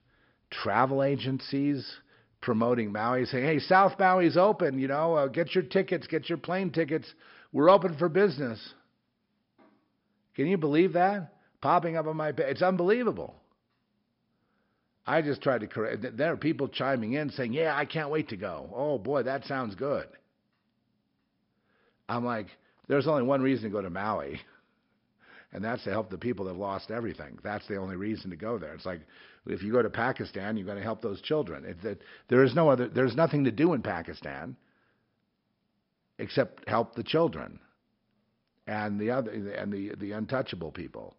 travel agencies promoting maui saying hey south maui's open you know uh, get your tickets get your plane tickets we're open for business can you believe that popping up on my it's unbelievable i just tried to correct there are people chiming in saying yeah i can't wait to go oh boy that sounds good i'm like there's only one reason to go to maui and that's to help the people that have lost everything. That's the only reason to go there. It's like if you go to Pakistan, you're going to help those children it, it there is no other there's nothing to do in Pakistan except help the children and the other and the, the untouchable people